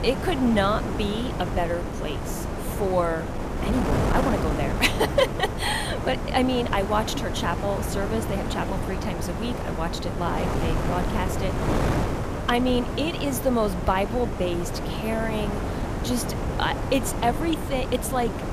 It could not be a better place for anyone. I want to go there. But I mean, I watched her chapel service. They have chapel three times a week. I watched it live. They broadcast it. I mean, it is the most Bible based, caring, just uh, it's everything. It's like